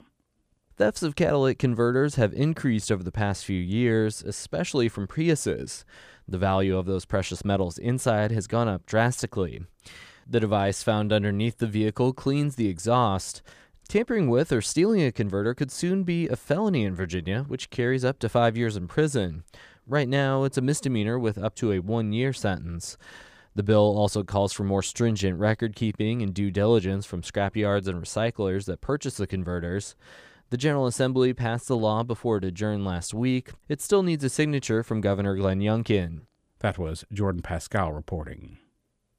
Thefts of catalytic converters have increased over the past few years, especially from Priuses. The value of those precious metals inside has gone up drastically. The device found underneath the vehicle cleans the exhaust. Tampering with or stealing a converter could soon be a felony in Virginia, which carries up to five years in prison. Right now, it's a misdemeanor with up to a one year sentence. The bill also calls for more stringent record keeping and due diligence from scrapyards and recyclers that purchase the converters. The General Assembly passed the law before it adjourned last week. It still needs a signature from Governor Glenn Youngkin. That was Jordan Pascal reporting